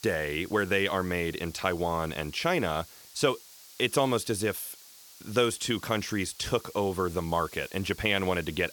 where they are made in Taiwan and China. So it's almost as if those two countries took over the market, and Japan wanted to get